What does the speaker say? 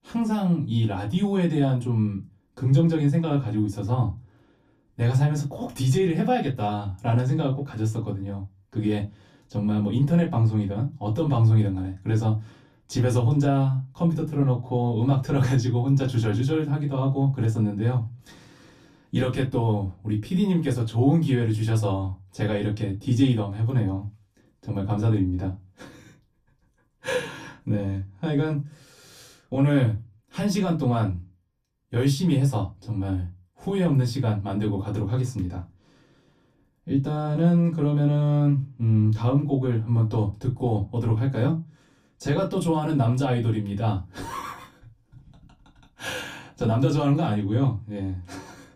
항상 이 라디오에 대한 좀 긍정적인 생각을 가지고 있어서 내가 살면서 꼭 d j 를 해봐야겠다라는 생각을 꼭 가졌었거든요. 그게 정말 뭐 인터넷 방송이든 어떤 방송이든간에 그래서 집에서 혼자 컴퓨터 틀어놓고 음악 틀어가지고 혼자 주절주절하기도 하고 그랬었는데요. 이렇게 또 우리 PD님께서 좋은 기회를 주셔서 제가 이렇게 DJ도 한번 해보네요. 정말 감사드립니다. 네, 하여간 오늘 한 시간 동안 열심히 해서 정말 후회 없는 시간 만들고 가도록 하겠습니다. 일단은 그러면은 음, 다음 곡을 한번 또 듣고 오도록 할까요? 제가 또 좋아하는 남자 아이돌입니다. 저 남자 좋아하는 거 아니고요. 예.